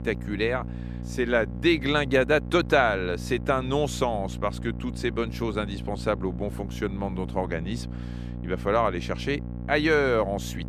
C'est la déglingada totale, c'est un non-sens parce que toutes ces bonnes choses indispensables au bon fonctionnement de notre organisme, il va falloir aller chercher ailleurs